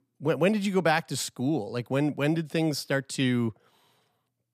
When, when did you go back to school? Like, when when did things start to